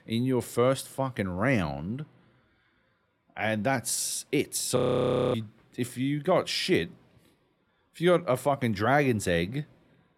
in your first fucking round. And that's it. So you if you got shit, if you got a fucking dragon's egg,